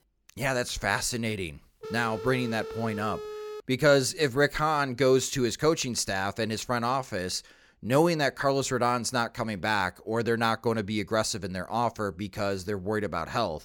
Yeah, that's fascinating. Now, bringing that point up, because if Rick Hahn goes to his coaching staff and his front office, knowing that Carlos Rodon's not coming back or they're not going to be aggressive in their offer because they're worried about